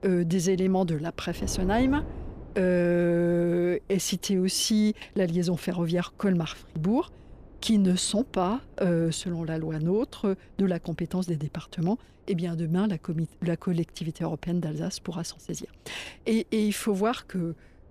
euh, des éléments de la préfessionnage il est euh, cité aussi la liaison ferroviaire Colmar-Fribourg. Qui ne sont pas, euh, selon la loi nôtre, de la compétence des départements, eh bien, demain, la, comité, la collectivité européenne d'Alsace pourra s'en saisir. Et, et il faut voir que,